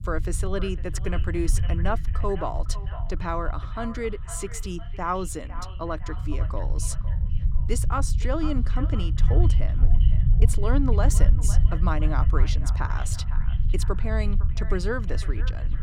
for a facility that's going to produce enough cobalt to power 160,000 electric vehicles, this Australian company told him it's learned the lessons of mining operations past. It's preparing to preserve this region.